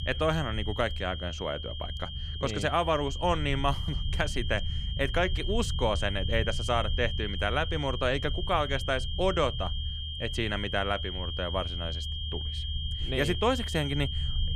Että toihan on niin kuin kaikki aikojen suojatu paikka, koska niin. se avaruus on niin mahtunut käsite, että kaikki uskoo sen, että ei tässä saada tehtyä mitään läpimurtoa, eikä kukaan oikeastaan edes odota, että siinä mitään läpimurtoja varsinaisesti tulisi. Niin. Ja sitten toisekseenkin, niin